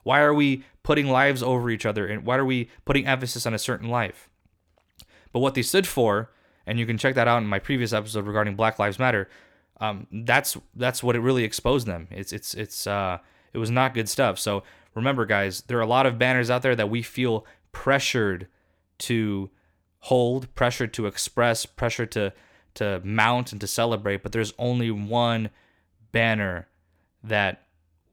Why are we putting lives over each other, and why are we putting emphasis on a certain life? But what they stood for, and you can check that out in my previous episode regarding Black Lives Matter. Um, that's that's what it really exposed them. It's it's it's uh, it was not good stuff. So remember, guys, there are a lot of banners out there that we feel pressured to hold, pressured to express, pressured to. To mount and to celebrate, but there's only one banner that